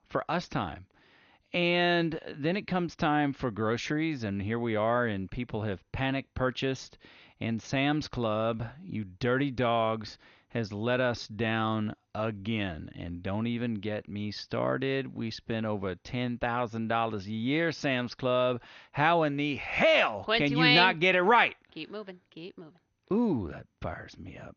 for us time and then it comes time for groceries and here we are and people have panic purchased and Sam's club you dirty dogs has let us down again and don't even get me started we spend over ten thousand dollars a year Sam's club how in the hell Quincy can you Wayne. not get it right Keep moving keep moving ooh that fires me up